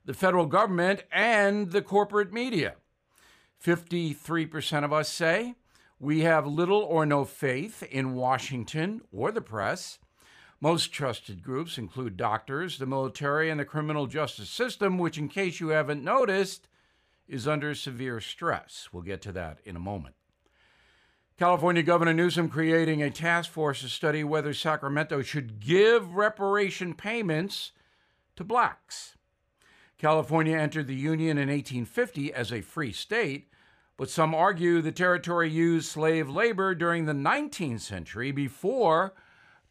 the federal government and the corporate media. 53% of us say we have little or no faith in washington or the press. Most trusted groups include doctors, the military, and the criminal justice system, which, in case you haven't noticed, is under severe stress. We'll get to that in a moment. California Governor Newsom creating a task force to study whether Sacramento should give reparation payments to blacks. California entered the Union in 1850 as a free state, but some argue the territory used slave labor during the 19th century before.